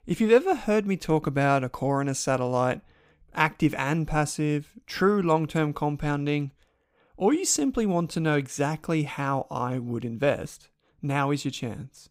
If you've ever heard me talk about a core and a satellite, active and passive, true long term compounding, or you simply want to know exactly how I would invest, now is your chance.